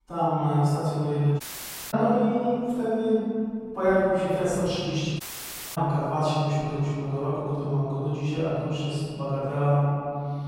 tam stacjonuję do dzisiaj, no i wtedy pojawił się Fiat 132 MK2 z 77 roku, który mam go do dzisiaj, a to już jest bagatela